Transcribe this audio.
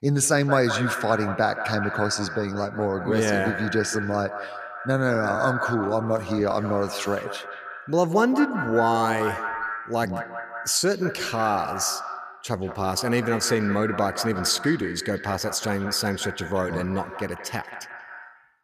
in the same way as you fighting back came across as being like more aggressive yeah. if you just am like. No, no, no, I'm cool. I'm not here. I'm not a threat. Well, I've wondered why, like, mm. certain cars travel past, and even I've seen motorbikes and even scooters go past that same, same stretch of road mm. and not get attacked.